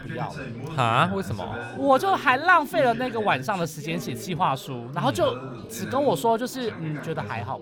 不要了，啊？为什么？我就还浪费了那个晚上的时间写计划书，然后就。嗯只跟我说，就是嗯，觉得还好